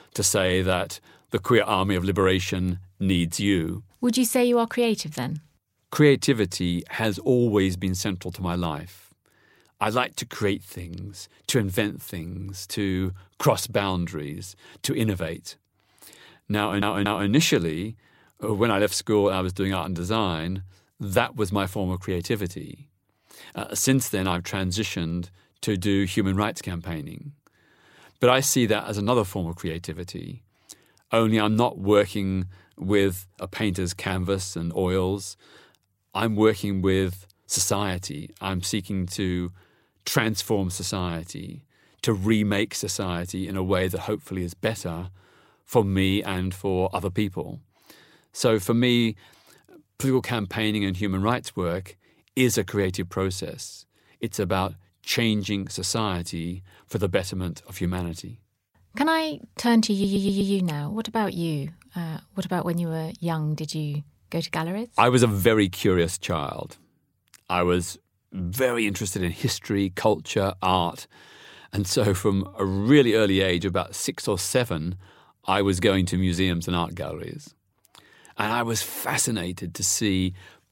to say that the Queer Army of Liberation. Needs you. Would you say you are creative then? Creativity has always been central to my life. I like to create things, to invent things, to cross boundaries, to innovate. Now, initially, when I left school, I was doing art and design, that was my form of creativity. Uh, since then, I've transitioned to do human rights campaigning. But I see that as another form of creativity, only I'm not working. With a painter's canvas and oils. I'm working with society. I'm seeking to transform society, to remake society in a way that hopefully is better for me and for other people. So for me, political campaigning and human rights work is a creative process, it's about changing society for the betterment of humanity. Can I turn to you now? What about you? Uh, what about when you were young? Did you go to galleries? I was a very curious child. I was very interested in history, culture, art. And so from a really early age, about six or seven, I was going to museums and art galleries. And I was fascinated to see